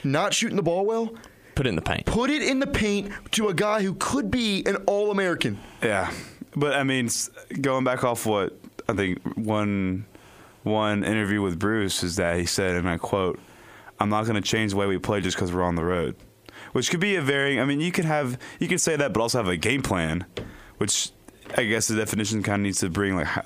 not shooting the ball well. Put it in the paint. Put it in the paint to a guy who could be an All American. Yeah. But, I mean. Going back off what I think one one interview with Bruce is that he said, and I quote, "I'm not going to change the way we play just because we're on the road," which could be a varying. I mean, you could have you could say that, but also have a game plan, which I guess the definition kind of needs to bring. Like,